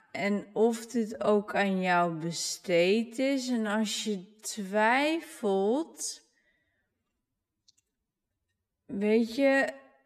en of dit ook aan jou besteed is. En als je twijfelt, weet je,